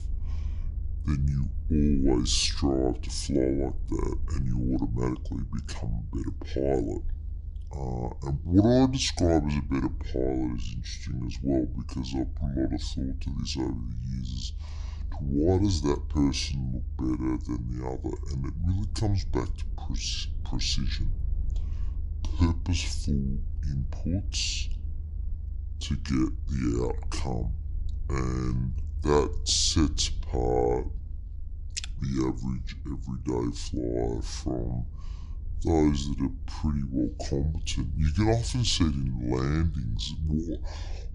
Then you always strive to fly like that and you automatically become a better pilot. Uh, and what I describe as a better pilot is interesting as well because I've put a lot of thought to this over the years is to why does that person look better than the other? And it really comes back to pre- precision. Purposeful inputs to get the outcome and that sets apart, the average everyday flyer from those that are pretty well competent. You can often see it in landings. What?